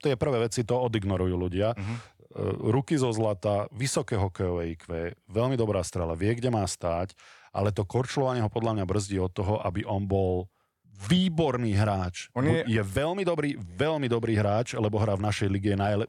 to je prvé veci, to odignorujú ľudia. Mm-hmm. Ruky zo zlata, vysoké hokejové IQ, veľmi dobrá strela, vie, kde má stáť ale to korčľovanie ho podľa mňa brzdí od toho, aby on bol výborný hráč. On je... je veľmi dobrý, veľmi dobrý hráč, lebo hrá v našej lige je najle-